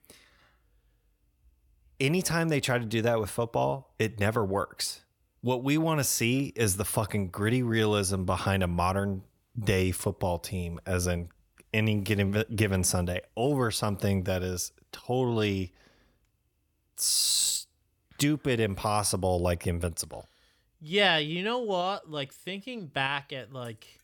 Anytime they try to do that with football, it never works what we want to see is the fucking gritty realism behind a modern day football team as in any given sunday over something that is totally stupid impossible like invincible yeah you know what like thinking back at like